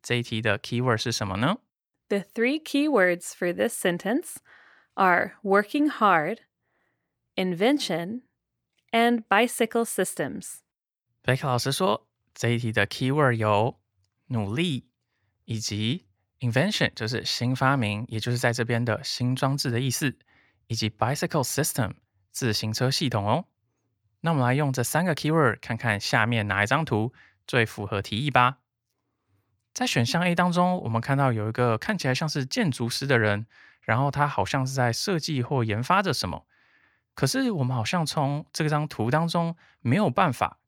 The three keywords for this sentence are working hard, invention, and bicycle systems。贝克老师说，这一题的 keyword 有努力以及 invention，就是新发明，也就是在这边的新装置的意思，以及 bicycle system 自行车系统哦。那我们来用这三个 keyword 看看下面哪一张图最符合题意吧。在选项 A 当中，我们看到有一个看起来像是建筑师的人，然后他好像是在设计或研发着什么。可是我们好像从这张图当中没有办法